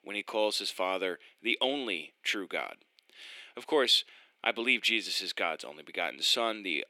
when he calls his Father the only true God. Of course, I believe Jesus is God's only begotten Son, the